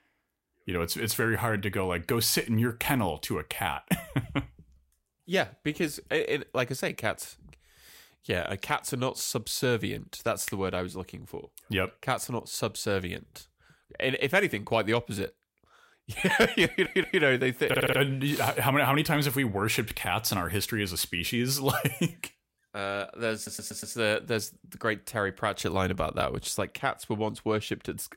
You know, it's it's very hard to go like go sit in your kennel to a cat. yeah, because it, it, like I say, cats. Yeah, uh, cats are not subservient. That's the word I was looking for. Yep, cats are not subservient, and if anything, quite the opposite. you know they. Th- how many how many times have we worshipped cats in our history as a species? Like. Uh, there's the there's the great Terry Pratchett line about that, which is like cats were once worshipped as,